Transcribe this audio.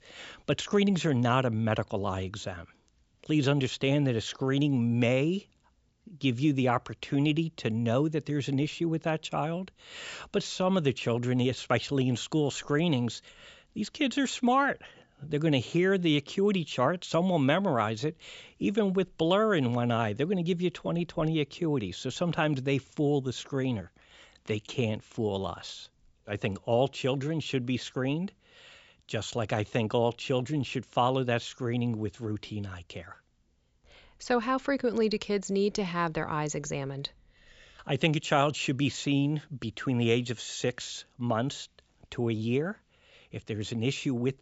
but screenings are not a medical eye exam. Please understand that a screening may give you the opportunity to know that there's an issue with that child. But some of the children, especially in school screenings, these kids are smart. They're going to hear the acuity chart, some will memorize it. Even with blur in one eye, they're going to give you 20 20 acuity. So sometimes they fool the screener. They can't fool us. I think all children should be screened. Just like I think all children should follow that screening with routine eye care. So, how frequently do kids need to have their eyes examined? I think a child should be seen between the age of six months to a year. If there's an issue with